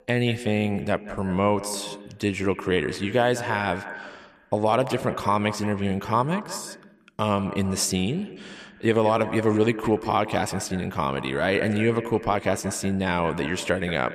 anything that promotes digital creators. You guys have... A lot of different comics interviewing comics um, in the scene. You have a lot of, you have a really cool podcasting scene in comedy, right? And you have a cool podcasting scene now that you're starting up